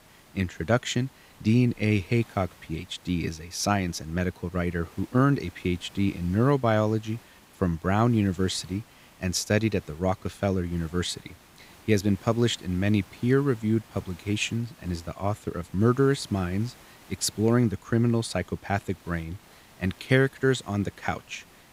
introduction. Dean A. Haycock, PhD, is a science and medical writer who earned a PhD in neurobiology from Brown University and studied at the Rockefeller University. He has been published in many peer reviewed publications and is the author of Murderous Minds, Exploring the Criminal Psychopathic Brain, and Characters on the Couch,